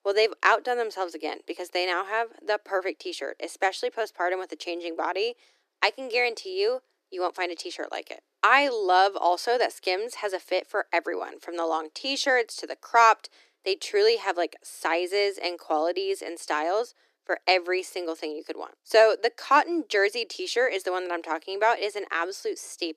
Well, they've outdone themselves again because they now have the perfect t shirt, especially postpartum with a changing body. I can guarantee you, you won't find a t shirt like it. I love also that Skims has a fit for everyone from the long t shirts to the cropped they truly have like sizes and qualities and styles for every single thing you could want. So the cotton jersey t-shirt is the one that I'm talking about. It is an absolute